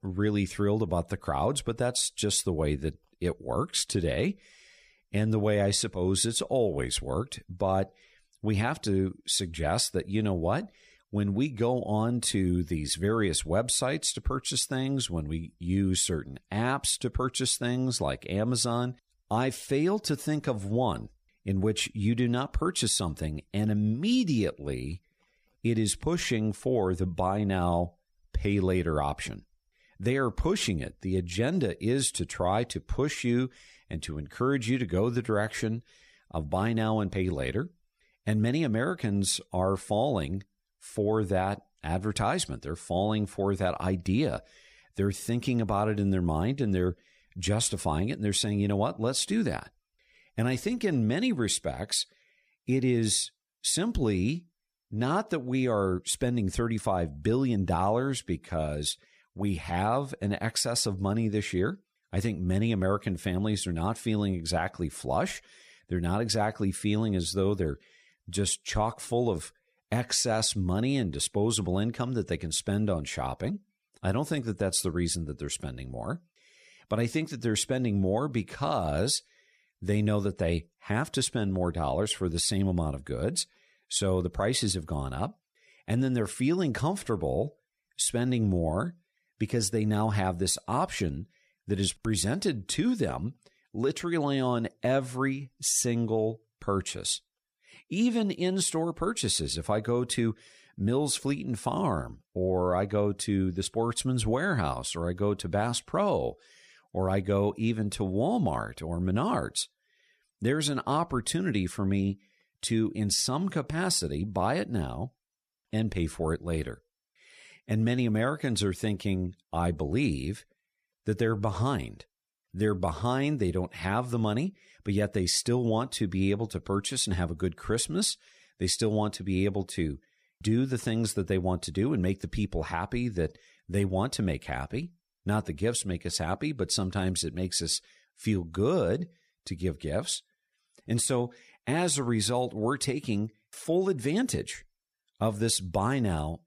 really thrilled about the crowds, but that's just the way that it works today and the way I suppose it's always worked. But we have to suggest that, you know what? When we go on to these various websites to purchase things, when we use certain apps to purchase things like Amazon, I fail to think of one in which you do not purchase something and immediately it is pushing for the buy now, pay later option. They are pushing it. The agenda is to try to push you and to encourage you to go the direction of buy now and pay later. And many Americans are falling for that advertisement. They're falling for that idea. They're thinking about it in their mind and they're justifying it and they're saying, you know what, let's do that. And I think in many respects, it is simply not that we are spending $35 billion because we have an excess of money this year. I think many American families are not feeling exactly flush. They're not exactly feeling as though they're just chock full of excess money and disposable income that they can spend on shopping. I don't think that that's the reason that they're spending more. But I think that they're spending more because they know that they have to spend more dollars for the same amount of goods, so the prices have gone up, and then they're feeling comfortable spending more because they now have this option that is presented to them literally on every single purchase. Even in store purchases, if I go to Mills Fleet and Farm, or I go to the Sportsman's Warehouse, or I go to Bass Pro, or I go even to Walmart or Menards, there's an opportunity for me to, in some capacity, buy it now and pay for it later. And many Americans are thinking, I believe, that they're behind. They're behind, they don't have the money, but yet they still want to be able to purchase and have a good Christmas. They still want to be able to do the things that they want to do and make the people happy that they want to make happy. Not the gifts make us happy, but sometimes it makes us feel good to give gifts. And so as a result, we're taking full advantage of this buy now